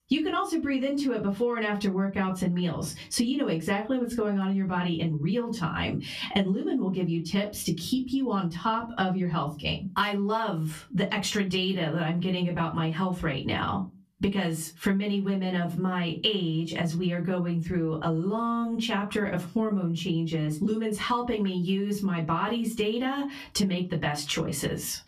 You can also breathe into it before and after workouts and meals. So, you know exactly what's going on in your body in real time, and Lumen will give you tips to keep you on top of your health game. I love the extra data that I'm getting about my health right now. Because for many women of my age, as we are going through a long chapter of hormone changes, Lumen's helping me use my body's data to make the best choices.